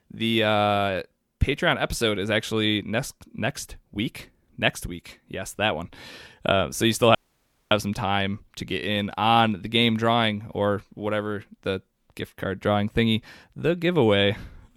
the uh, Patreon episode is actually next, next week, next week. Yes, that one. Uh, so you still have some time to get in on the game drawing or whatever the, Gift card drawing thingy, the giveaway.